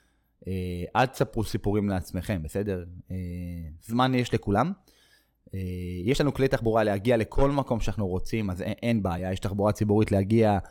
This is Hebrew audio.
אה, אל תספרו סיפורים לעצמכם, בסדר? אה, זמן יש לכולם. אה, יש לנו כלי תחבורה להגיע לכל מקום שאנחנו רוצים, אז א- אין בעיה, יש תחבורה ציבורית להגיע.